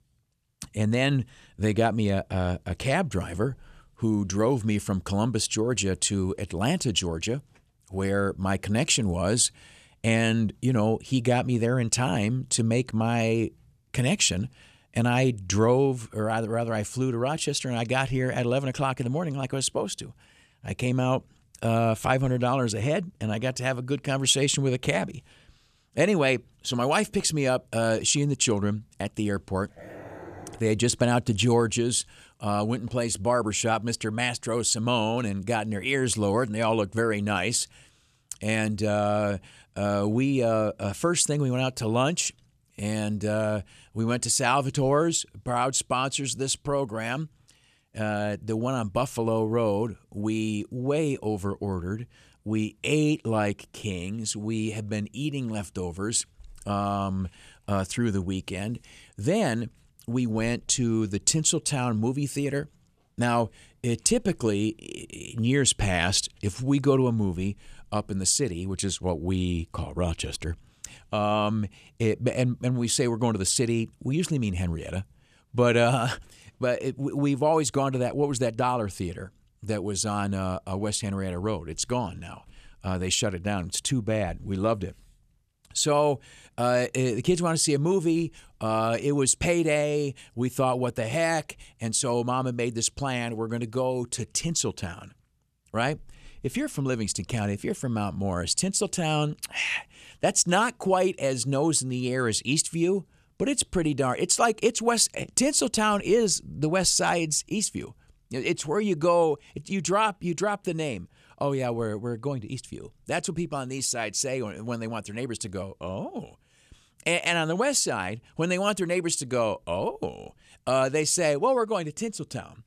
and then they got me a a, a cab driver. Who drove me from Columbus, Georgia to Atlanta, Georgia, where my connection was? And, you know, he got me there in time to make my connection. And I drove, or rather, rather I flew to Rochester and I got here at 11 o'clock in the morning like I was supposed to. I came out uh, $500 ahead and I got to have a good conversation with a cabbie. Anyway, so my wife picks me up, uh, she and the children at the airport. They had just been out to Georgia's. Uh, went in Place Barbershop, Mr. Mastro Simone, and gotten their ears lowered, and they all looked very nice. And uh, uh, we, uh, uh, first thing, we went out to lunch, and uh, we went to Salvatore's, proud sponsors of this program, uh, the one on Buffalo Road. We way over ordered. We ate like kings. We have been eating leftovers um, uh, through the weekend. Then, we went to the Tinseltown Movie Theater. Now, it typically in years past, if we go to a movie up in the city, which is what we call Rochester, um, it, and, and we say we're going to the city, we usually mean Henrietta. But, uh, but it, we've always gone to that, what was that dollar theater that was on uh, West Henrietta Road? It's gone now. Uh, they shut it down. It's too bad. We loved it. So uh, the kids want to see a movie. Uh, it was payday. We thought, what the heck? And so Mama made this plan. We're going to go to Tinseltown, right? If you're from Livingston County, if you're from Mount Morris, Tinseltown—that's not quite as nose in the air as Eastview, but it's pretty darn. It's like it's west. Tinseltown is the West Side's Eastview. It's where you go. You drop. You drop the name oh yeah we're, we're going to eastview that's what people on the east side say when they want their neighbors to go oh and, and on the west side when they want their neighbors to go oh uh, they say well we're going to tinseltown